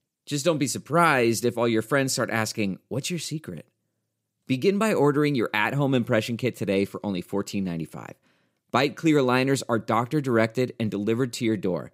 just don't be surprised if all your friends start asking what's your secret begin by ordering your at-home impression kit today for only $14.95 bite clear aligners are doctor directed and delivered to your door